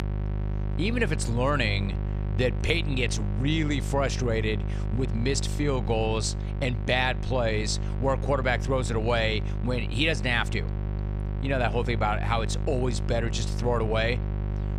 even if it's learning that peyton gets really frustrated with missed field goals and bad plays where a quarterback throws it away when he doesn't have to you know that whole thing about how it's always better just to throw it away?